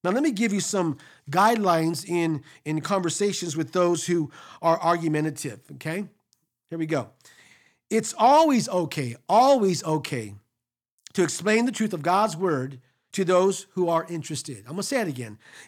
Now, let me give you some guidelines in, in conversations with those who are argumentative, okay? Here we go. It's always okay, always okay to explain the truth of God's word to those who are interested. I'm going to say it again.